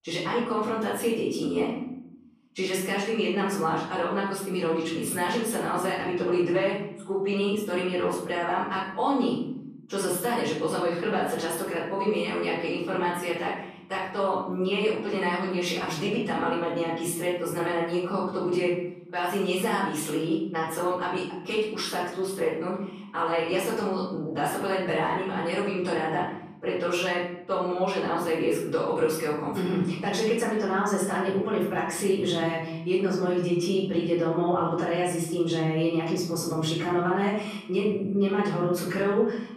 Čiže ani konfrontácie detí nie, Čiže s každým jednám zvlášť a rovnako s tými rodičmi. Snažím sa naozaj, aby to boli dve skupiny, s ktorými rozprávam. Ak oni, čo sa stane, že poza moje chrbát sa častokrát povymieňajú nejaké informácie, a tak, tak to nie je úplne najhodnejšie a vždy by tam mali mať nejaký stret. to znamená niekoho, kto bude kvázi nezávislý na celom, aby keď už sa chcú stretnúť, ale ja sa tomu, dá sa povedať, bránim a nerobím to rada, pretože to môže naozaj viesť do obrovského konfliktu. Uh-huh. Takže keď sa mi to naozaj stane úplne v praxi, že jedno z mojich detí príde domov, alebo teda ja zistím, že je nejakým spôsobom šikanované, ne, nemať horúcu krv,